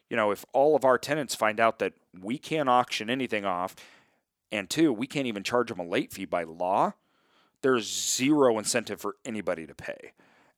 you know if all of our tenants find out that we can't auction anything off and two we can't even charge them a late fee by law there's zero incentive for anybody to pay